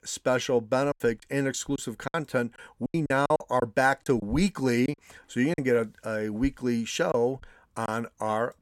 special benefits and exclusive content. We now are back to weekly. So you're going to get a, a weekly show. On our